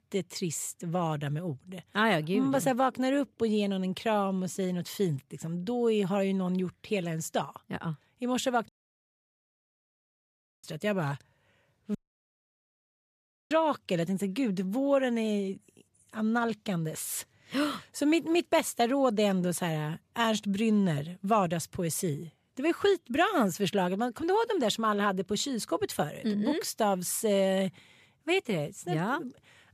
trist vardag med ord. Man ah, ja, vaknar upp och ger någon en kram och säger något fint. Liksom. Då är, har ju någon gjort hela ens dag. Ja. I morse vaknade fönstret. Jag bara... mirakel. Gud inte? Gud, våren är annalkandes. Oh. Så mitt, mitt bästa råd är ändå så här, Ernst Brynner, Vardagspoesi. Det var ju skitbra, hans förslag. Kommer du ihåg de där som alla hade på kylskåpet förut? Mm-hmm. Bokstavs... Eh, Vad heter det? Ja.